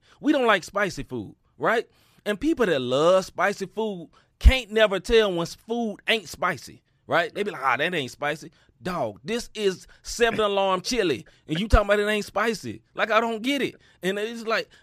We don't like spicy food, right? And people that love spicy food can't never tell when food ain't spicy, right? They be like, ah, oh, that ain't spicy. Dog, this is seven alarm chili, and you talking about it ain't spicy? Like I don't get it, and it's like,